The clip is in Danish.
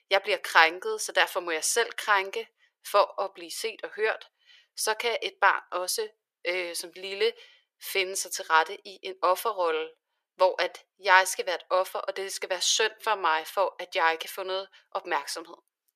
jeg bliver krænket, så derfor må jeg selv krænke for at blive set og hørt, så kan et barn også øh, som lille finde sig til rette i en offerrolle, hvor at jeg skal være et offer, og det skal være synd for mig, for at jeg kan få noget opmærksomhed.